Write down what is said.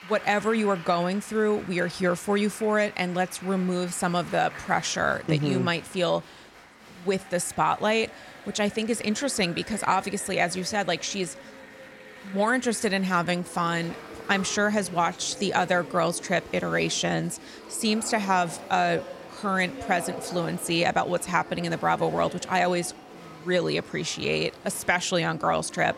whatever you are going through we are here for you for it and let's remove some of the pressure that mm-hmm. you might feel with the spotlight which I think is interesting because obviously as you said like she's more interested in having fun I'm sure has watched the other girls trip iterations seems to have a current present fluency about what's happening in the Bravo world which I always really appreciate especially on girls trip